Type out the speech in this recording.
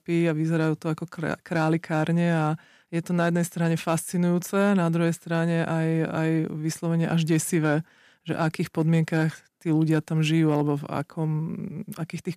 a vyzerajú to ako krá- králikárne. a je to na jednej strane fascinujúce, na druhej strane aj, aj vyslovene až desivé že v akých podmienkach tí ľudia tam žijú, alebo v akom, akých